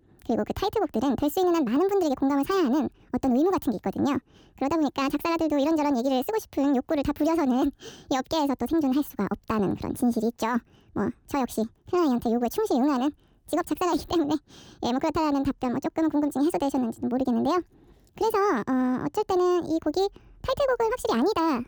그리고 그 타이틀곡들은 될수 있는 한 많은 분들에게 공감을 사야하는 어떤 의무 같은 게 있거든요 그러다 보니까 작사가들도 이런저런 얘기를 쓰고 싶은 욕구를 다 부려서는 이 업계에서 또 생존할 수가 없다는 그런 진실이 있죠 뭐저 역시 클라이언트 요구에 충실히 응하는 직업 작사가이기 때문에, 예, 뭐, 그렇다라는 답변, 뭐, 조금은 궁금증이 해소되셨는지도 모르겠는데요. 그래서, 어, 어쩔 때는 이 곡이 타이틀곡은 확실히 아니다.